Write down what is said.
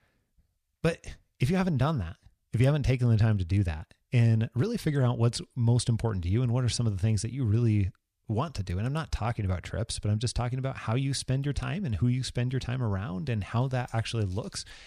but if you haven't done that if you haven't taken the time to do that and really figure out what's most important to you and what are some of the things that you really want to do and I'm not talking about trips but I'm just talking about how you spend your time and who you spend your time around and how that actually looks